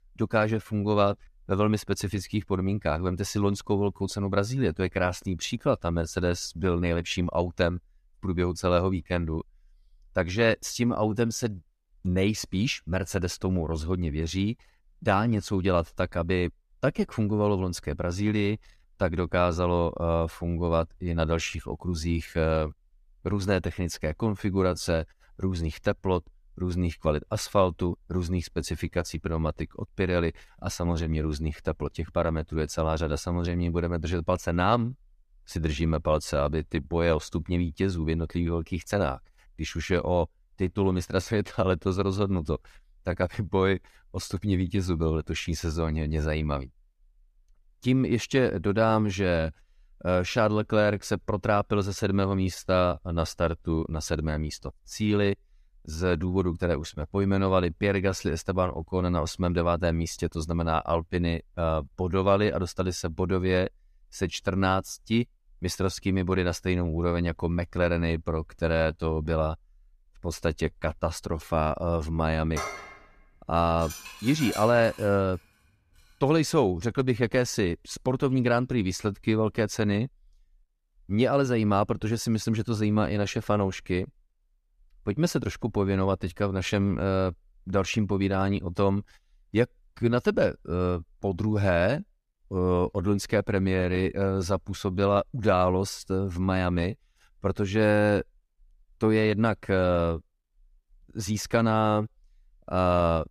dokáže fungovat ve velmi specifických podmínkách. Vemte si loňskou velkou cenu Brazílie, to je krásný příklad, a Mercedes byl nejlepším autem v průběhu celého víkendu. Takže s tím autem se nejspíš, Mercedes tomu rozhodně věří, dá něco udělat tak, aby tak jak fungovalo v loňské Brazílii, tak dokázalo fungovat i na dalších okruzích různé technické konfigurace, různých teplot, různých kvalit asfaltu, různých specifikací pneumatik od Pirelli a samozřejmě různých teplot. Těch parametrů je celá řada. Samozřejmě budeme držet palce nám, si držíme palce, aby ty boje o stupně vítězů v jednotlivých velkých cenách, když už je o titulu mistra světa letos rozhodnuto, tak aby boj o stupně vítězů byl v letošní sezóně nezajímavý. zajímavý tím ještě dodám, že Charles Leclerc se protrápil ze sedmého místa na startu na sedmé místo Cíly cíli z důvodu, které už jsme pojmenovali. Pierre Gasly, Esteban Ocon na osmém devátém místě, to znamená Alpiny, bodovali a dostali se bodově se 14 mistrovskými body na stejnou úroveň jako McLareny, pro které to byla v podstatě katastrofa v Miami. A Jiří, ale Tohle jsou, řekl bych, jakési sportovní Grand Prix výsledky, velké ceny. Mě ale zajímá, protože si myslím, že to zajímá i naše fanoušky. Pojďme se trošku pověnovat teďka v našem dalším povídání o tom, jak na tebe po druhé loňské premiéry zapůsobila událost v Miami, protože to je jednak získaná... A